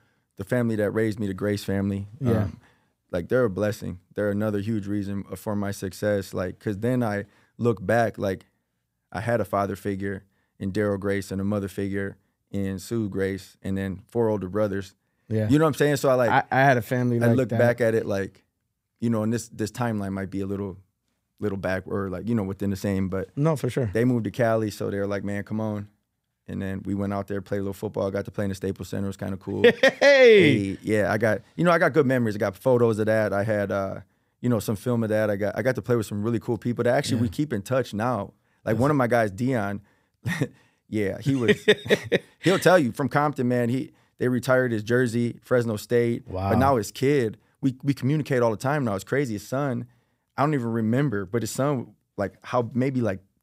the family that raised me, the Grace family, um, yeah, like they're a blessing. They're another huge reason for my success. Like, cause then I look back, like I had a father figure in Daryl Grace and a mother figure. And Sue Grace and then four older brothers. Yeah. You know what I'm saying? So I like I, I had a family I like looked back at it like, you know, and this this timeline might be a little little backward like, you know, within the same, but no, for sure. They moved to Cali, so they were like, man, come on. And then we went out there, played a little football, I got to play in the Staples Center. It was kind of cool. hey. Yeah, I got, you know, I got good memories. I got photos of that. I had uh, you know, some film of that. I got I got to play with some really cool people that actually yeah. we keep in touch now. Like yes. one of my guys, Dion, Yeah, he was he'll tell you from Compton, man, he they retired his jersey, Fresno State. Wow. But now his kid, we, we communicate all the time now. It's crazy. His son, I don't even remember, but his son like how maybe like